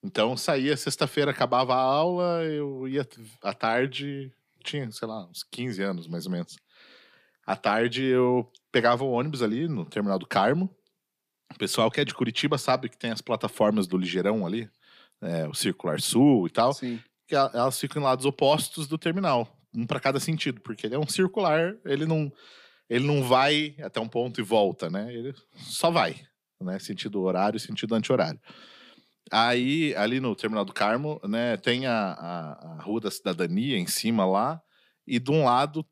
Então eu saía, sexta-feira acabava a aula, eu ia à tarde, tinha, sei lá, uns 15 anos mais ou menos. À tarde eu pegava o um ônibus ali no Terminal do Carmo. O pessoal que é de Curitiba sabe que tem as plataformas do Ligeirão ali. É, o circular sul e tal Sim. que elas ficam em lados opostos do terminal um para cada sentido porque ele é um circular ele não ele não vai até um ponto e volta né ele só vai né sentido horário sentido anti-horário aí ali no terminal do Carmo né tem a, a, a rua da Cidadania em cima lá e de um lado